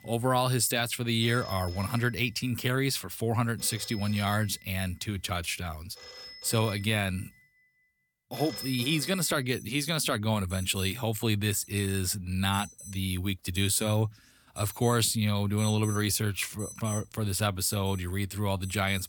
Overall, his stats for the year are 118 carries for 461 yards and two touchdowns. So, again, hopefully he's gonna start get he's gonna start going eventually hopefully this is not the week to do so of course you know doing a little bit of research for, for this episode you read through all the giants